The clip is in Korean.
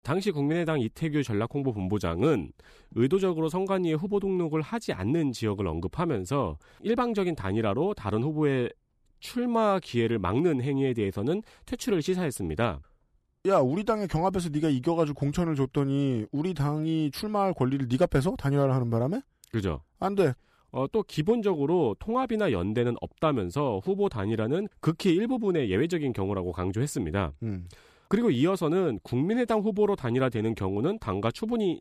당시 국민의당 이태규 전략홍보본부장은 의도적으로 선관위의 후보 등록을 하지 않는 지역을 언급하면서 일방적인 단일화로 다른 후보의 출마 기회를 막는 행위에 대해서는 퇴출을 시사했습니다. 야 우리 당의 경합에서 네가 이겨가지고 공천을 줬더니 우리 당이 출마할 권리를 네가 뺏서 단일화를 하는 바람에? 그죠. 안 돼. 어, 또 기본적으로 통합이나 연대는 없다면서 후보 단일화는 극히 일부분의 예외적인 경우라고 강조했습니다. 음. 그리고 이어서는 국민의당 후보로 단일화되는 경우는 당과 충분히,